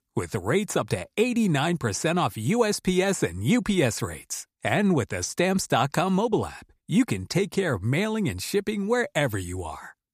With rates up to 89% off USPS and UPS rates. And with the Stamps.com mobile app, you can take care of mailing and shipping wherever you are.